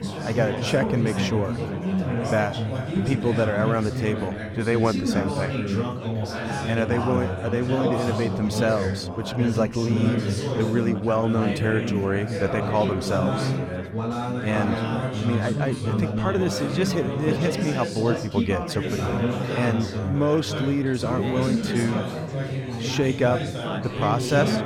i got to check and make sure that the people that are around the table do they want the same thing and are they willing are they willing to innovate themselves which means like leave the really well known territory that they call themselves and I mean, I, I think part of this is just hit, it hits me how bored people get so quickly. And most leaders aren't willing to shake up the process.